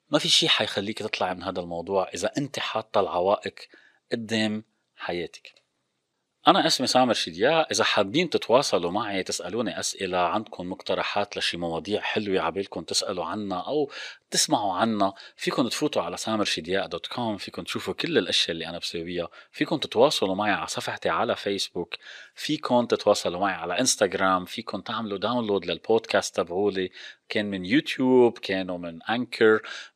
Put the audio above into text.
ما في شي حيخليك تطلعي من هذا الموضوع اذا انت حاطة العوائق قدام حياتك أنا اسمي سامر شيديا إذا حابين تتواصلوا معي تسألوني أسئلة عندكم مقترحات لشي مواضيع حلوة عبالكن تسألوا عنها أو تسمعوا عنها فيكم تفوتوا على سامر شديا دوت فيكم تشوفوا كل الأشياء اللي أنا بسويها فيكم تتواصلوا معي على صفحتي على فيسبوك فيكم تتواصلوا معي على انستغرام فيكم تعملوا داونلود للبودكاست تبعولي كان من يوتيوب كان من انكر